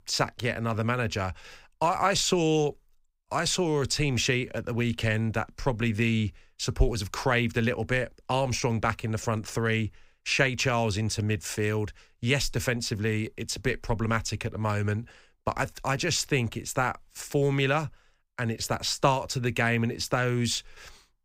sack yet another manager? I saw. I saw a team sheet at the weekend that probably the supporters have craved a little bit Armstrong back in the front three Shay Charles into midfield yes defensively it's a bit problematic at the moment but I th- I just think it's that formula and it's that start to the game and it's those